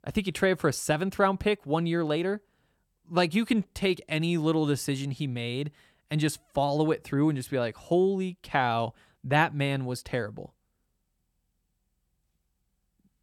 I think he traded for a seventh round pick one year later. Like you can take any little decision he made and just follow it through and just be like, "Holy cow, that man was terrible."